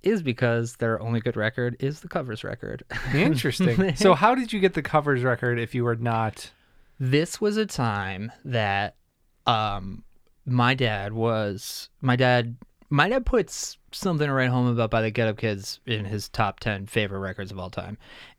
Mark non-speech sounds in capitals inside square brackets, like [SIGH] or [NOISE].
is because their only good record is the covers record. [LAUGHS] Interesting. So, how did you get the covers record if you were not? This was a time that, um, my Dad was my dad my dad puts something right home about by the get up kids in his top ten favorite records of all time,